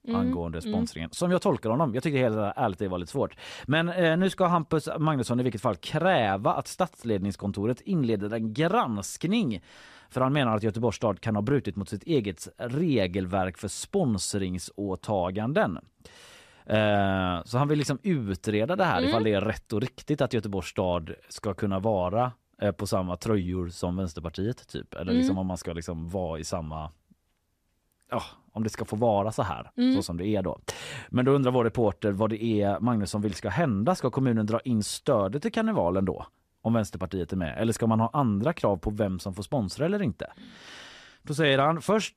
angående sponsringen, som jag tolkar honom jag tycker hela det där, ärligt att det lite svårt men eh, nu ska Hampus Magnusson i vilket fall kräva att stadsledningskontoret inleder en granskning för han menar att Göteborgs stad kan ha brutit mot sitt eget regelverk för sponsringsåtaganden. Så han vill liksom utreda det här, mm. ifall det är rätt och riktigt att Göteborgs stad ska kunna vara på samma tröjor som Vänsterpartiet. Typ. Eller liksom mm. om man ska liksom vara i samma... Ja, om det ska få vara så här, mm. så som det är då. Men då undrar vår reporter vad det är Magnus som vill ska hända. Ska kommunen dra in stödet till karnevalen då? om Vänsterpartiet är med eller ska man ha andra krav på vem som får sponsra eller inte? Då säger han